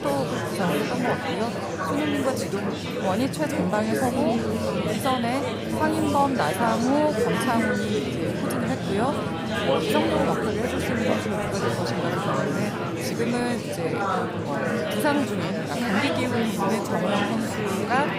구성을 했던 것 같고요. 손흥민과 지동 원희최 전방에 서고, 그리고 이전에 황인범, 나상호, 권창훈이 이제 포진을 했고요. 그 기성용의 역할을 해줄 수 있는 선수가 누가 될 것인가를 봤는데 지금은 이제 어 부상 중인 감기 기운이 있는 정우영 선수가